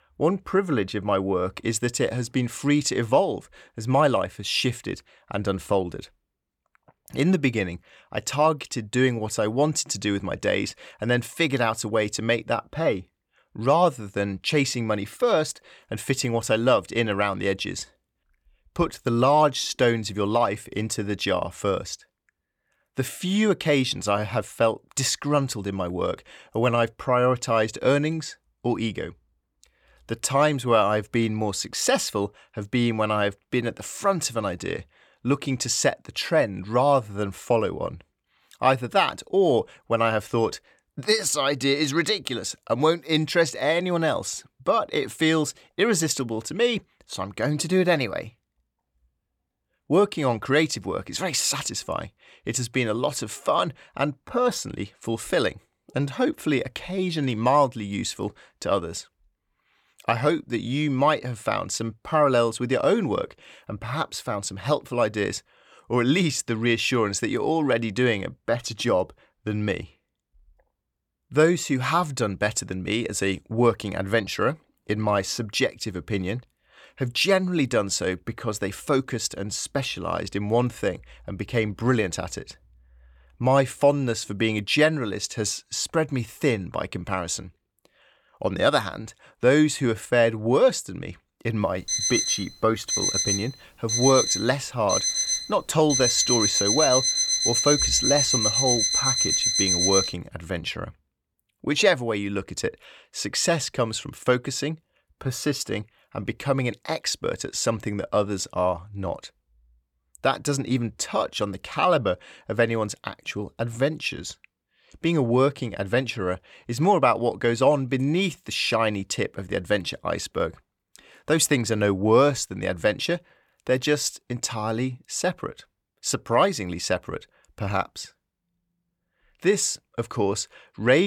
One privilege of my work is that it has been free to evolve as my life has shifted and unfolded. In the beginning, I targeted doing what I wanted to do with my days and then figured out a way to make that pay. Rather than chasing money first and fitting what I loved in around the edges. Put the large stones of your life into the jar first. The few occasions I have felt disgruntled in my work are when I've prioritized earnings or ego. The times where I've been more successful have been when I have been at the front of an idea, looking to set the trend rather than follow on. Either that or when I have thought this idea is ridiculous and won't interest anyone else, but it feels irresistible to me, so I'm going to do it anyway. Working on creative work is very satisfying. It has been a lot of fun and personally fulfilling, and hopefully occasionally mildly useful to others. I hope that you might have found some parallels with your own work and perhaps found some helpful ideas, or at least the reassurance that you're already doing a better job than me. Those who have done better than me as a working adventurer, in my subjective opinion, have generally done so because they focused and specialised in one thing and became brilliant at it. My fondness for being a generalist has spread me thin by comparison. On the other hand, those who have fared worse than me, in my bitchy, boastful opinion, have worked less hard, not told their story so well, or focused less on the whole package of being a working adventurer. Whichever way you look at it, success comes from focusing, persisting, and becoming an expert at something that others are not. That doesn't even touch on the calibre of anyone's actual adventures. Being a working adventurer is more about what goes on beneath the shiny tip of the adventure iceberg. Those things are no worse than the adventure, they're just entirely separate. Surprisingly separate, perhaps. This, of course,